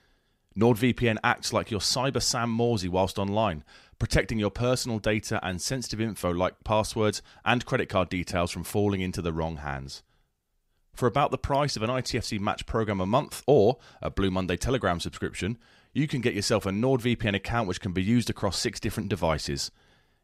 NordVPN acts like your cyber Sam Morsey whilst online, protecting your personal data and sensitive info like passwords and credit card details from falling into the wrong hands. For about the price of an ITFC match program a month or a Blue Monday Telegram subscription, you can get yourself a NordVPN account which can be used across six different devices.